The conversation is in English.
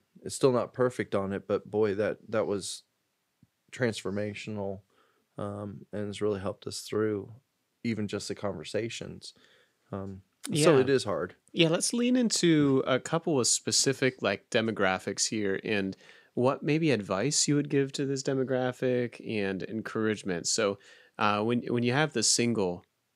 it's still not perfect on it, but boy, that that was. Transformational, um, and it's really helped us through, even just the conversations. Um, yeah. So it is hard. Yeah, let's lean into a couple of specific like demographics here, and what maybe advice you would give to this demographic and encouragement. So uh, when when you have the single,